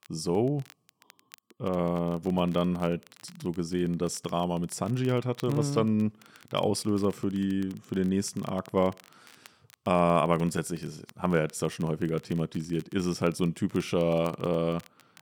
so, äh, wo man dann halt so gesehen das Drama mit Sanji halt hatte, mhm. was dann der Auslöser für die für den nächsten Arc war. Äh, aber grundsätzlich ist, haben wir jetzt da schon häufiger thematisiert, ist es halt so ein typischer